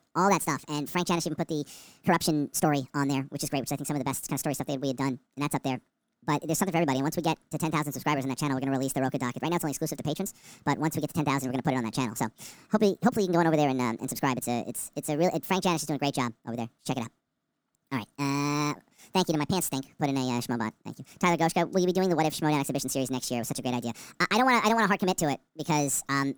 all that stuff and frank chanish even put the corruption story on there, which is great, which I think some of the best kind of story stuff they had, we had done. And that's up there, but there's something for everybody. And once we get to 10,000 subscribers on that channel, we're going to release the Roka docket right now. It's only exclusive to patrons, but once we get to 10,000, we're going to put it on that channel. So hopefully, hopefully you can go on over there and, um, and subscribe. It's a, it's, it's a real, it Frank Janish is doing a great job over there. Check it out. All right. Uh, thank you to my pants. Stink put in a uh, schmobot thank you tyler goschka will you be doing the what if schmodown exhibition series next year it was such a great idea uh, i don't want to i don't want to hard commit to it because um,